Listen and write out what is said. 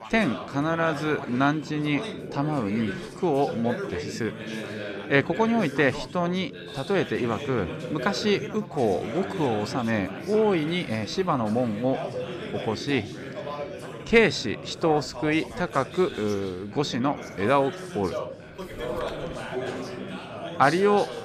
天必ず汝に賜うに福を持ってすすここにおいて人に例えていわく昔右皇獄を治め大いに芝の門を起こし軽詞、人を救い、高く五子の枝を折る。蟻を